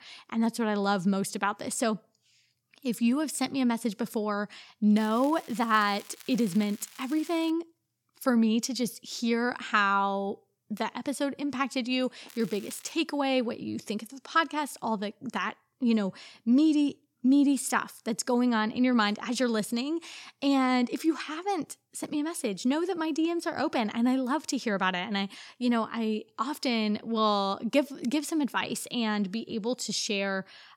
And that's what I love most about this. So if you have sent me a message before, know that it has meant everything for me to just hear how the episode impacted you, your biggest takeaway, what you think of the podcast, all the that, you know, meaty meaty stuff that's going on in your mind as you're listening and if you haven't sent me a message know that my dms are open and i love to hear about it and i you know i often will give give some advice and be able to share